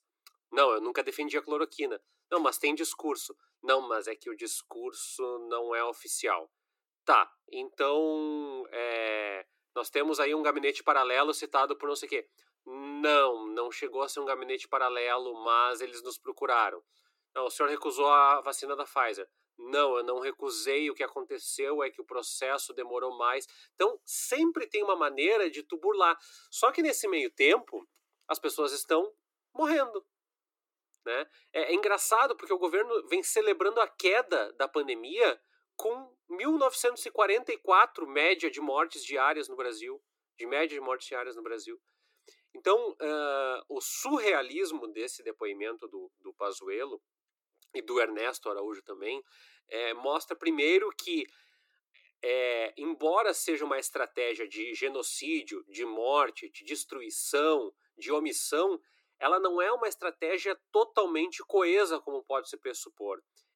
Não, eu nunca defendi a cloroquina. Não, mas tem discurso. Não, mas é que o discurso não é oficial. Tá, então é. Nós temos aí um gabinete paralelo citado por não sei o quê. Não, não chegou a ser um gabinete paralelo, mas eles nos procuraram. Não, o senhor recusou a vacina da Pfizer? Não, eu não recusei. O que aconteceu é que o processo demorou mais. Então, sempre tem uma maneira de tu burlar. Só que nesse meio tempo, as pessoas estão morrendo. Né? É engraçado porque o governo vem celebrando a queda da pandemia. Com 1944 média de mortes diárias no Brasil, de média de mortes diárias no Brasil. Então, uh, o surrealismo desse depoimento do, do Pazuelo e do Ernesto Araújo também é, mostra, primeiro, que é, embora seja uma estratégia de genocídio, de morte, de destruição, de omissão, ela não é uma estratégia totalmente coesa, como pode se pressupor.